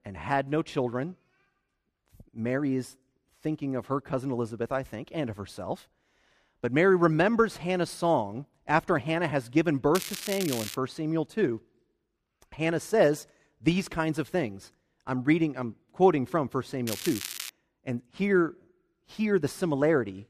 and had no children. Mary is thinking of her cousin Elizabeth, I think, and of herself. But Mary remembers Hannah's song after Hannah has given birth to Samuel in First Samuel two. Hannah says these kinds of things. I'm reading, I'm quoting from First Samuel two, and here hear the similarity